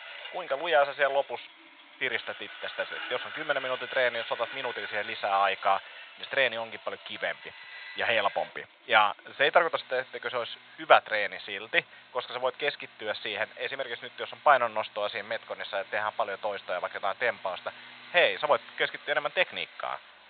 kuinka lujaa se siellä lopussa Tiristät se, että jos on 10 minuutin treeni, jos otat minuutin siihen lisää aikaa, niin se treeni onkin paljon kivempi ja helpompi. Ja se ei tarkoita sitä, että se olisi hyvä treeni silti, koska sä voit keskittyä siihen, esimerkiksi nyt jos on painon nostoa siinä metkonissa ja tehdään paljon toistoja, vaikka jotain tempausta. Hei, sä voit keskittyä enemmän tekniikkaan.